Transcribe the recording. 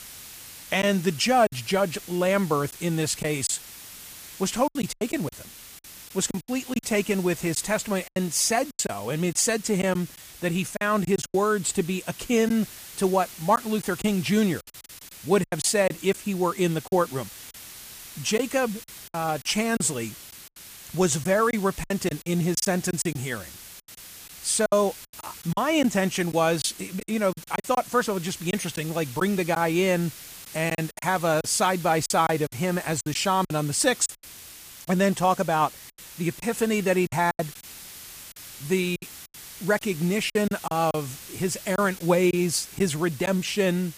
And the judge, Judge Lamberth in this case, was totally taken with him. Was completely taken with his testimony and said so. I and mean, it said to him that he found his words to be akin to what Martin Luther King Jr. would have said if he were in the courtroom. Jacob uh, Chansley was very repentant in his sentencing hearing. So uh, my intention was, you know, I thought first of all, it would just be interesting like bring the guy in and have a side by side of him as the shaman on the sixth and then talk about. The epiphany that he'd had, the recognition of his errant ways, his redemption,